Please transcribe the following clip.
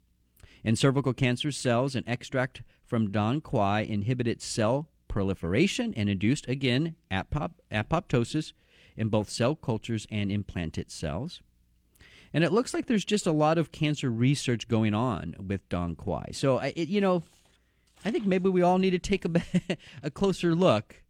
and cervical cancer cells. An extract from dong quai inhibited cell proliferation and induced again apop- apoptosis in both cell cultures and implanted cells. And it looks like there's just a lot of cancer research going on with Don quai. So, I, it, you know, I think maybe we all need to take a, a closer look